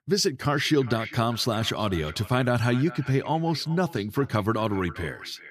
Visit carshield.com/audio to find out how you could pay almost nothing for covered auto repairs.